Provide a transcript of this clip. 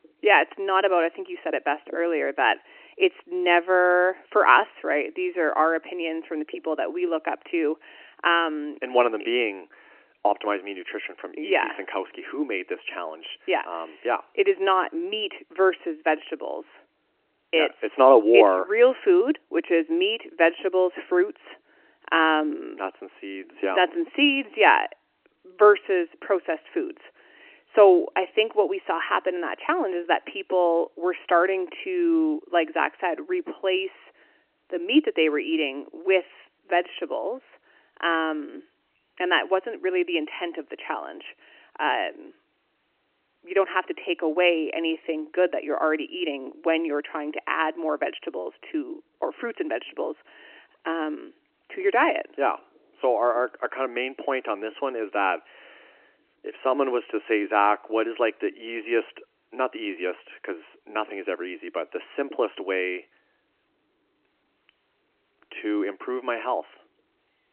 Yeah, it's not about, I think you said it best earlier, that it's never for us, right? These are our opinions from the people that we look up to. Um, and one of them being, Optimize me nutrition from E.C. Yeah. sankowski who made this challenge. Yeah, um, yeah. It is not meat versus vegetables. It's yeah. it's not a war. It's real food, which is meat, vegetables, fruits, um, nuts and seeds. Yeah, it's nuts and seeds. Yeah, versus processed foods. So I think what we saw happen in that challenge is that people were starting to, like Zach said, replace the meat that they were eating with vegetables. Um, and that wasn't really the intent of the challenge. Um, you don't have to take away anything good that you're already eating when you're trying to add more vegetables to, or fruits and vegetables um, to your diet. Yeah. So our, our, our kind of main point on this one is that if someone was to say, Zach, what is like the easiest, not the easiest, because nothing is ever easy, but the simplest way to improve my health?